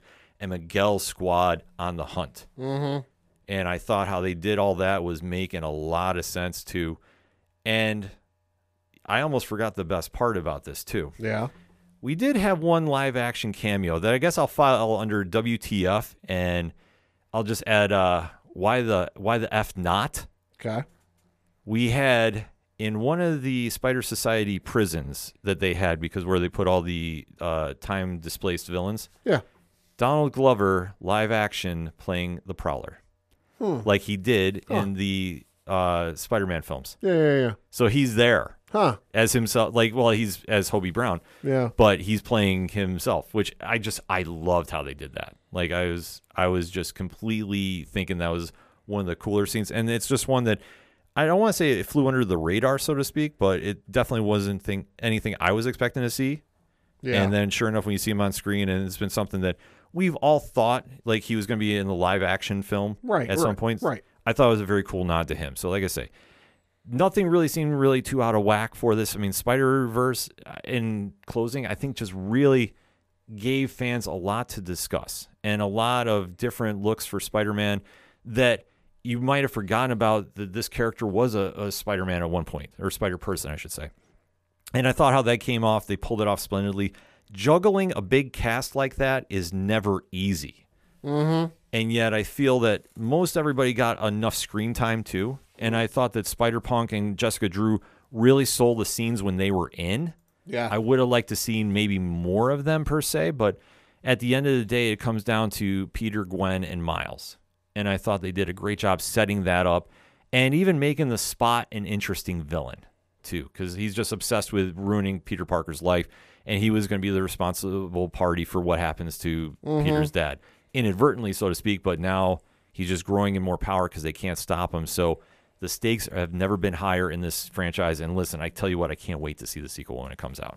and Miguel's squad on the hunt. Mm-hmm. And I thought how they did all that was making a lot of sense too, and. I almost forgot the best part about this too. Yeah, we did have one live action cameo that I guess I'll file under WTF, and I'll just add uh, why the why the F not? Okay. We had in one of the Spider Society prisons that they had because where they put all the uh, time displaced villains. Yeah. Donald Glover live action playing the Prowler, hmm. like he did yeah. in the uh, Spider Man films. Yeah, yeah, yeah. So he's there. Huh. As himself. Like, well, he's as Hobie Brown. Yeah. But he's playing himself, which I just I loved how they did that. Like I was I was just completely thinking that was one of the cooler scenes. And it's just one that I don't want to say it flew under the radar, so to speak, but it definitely wasn't thing anything I was expecting to see. Yeah. And then sure enough, when you see him on screen, and it's been something that we've all thought like he was gonna be in the live action film right, at right, some point. Right. I thought it was a very cool nod to him. So like I say. Nothing really seemed really too out of whack for this. I mean, Spider Verse in closing, I think just really gave fans a lot to discuss and a lot of different looks for Spider-Man that you might have forgotten about that this character was a, a Spider-Man at one point or Spider Person, I should say. And I thought how that came off. They pulled it off splendidly. Juggling a big cast like that is never easy, mm-hmm. and yet I feel that most everybody got enough screen time too. And I thought that Spider Punk and Jessica Drew really sold the scenes when they were in. Yeah, I would have liked to seen maybe more of them per se, but at the end of the day, it comes down to Peter Gwen and Miles. And I thought they did a great job setting that up and even making the spot an interesting villain, too because he's just obsessed with ruining Peter Parker's life, and he was going to be the responsible party for what happens to mm-hmm. Peter's dad inadvertently, so to speak, but now he's just growing in more power because they can't stop him. so the stakes have never been higher in this franchise. And listen, I tell you what, I can't wait to see the sequel when it comes